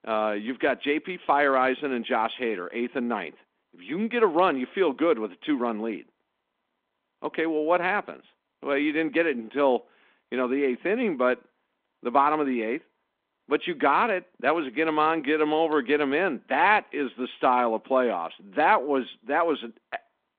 uh, you've got JP Fireisen and Josh Hader eighth and ninth if you can get a run you feel good with a two run lead okay well what happens well you didn't get it until you know the eighth inning but the bottom of the eighth but you got it that was a get them on get them over get them in that is the style of playoffs that was that was an,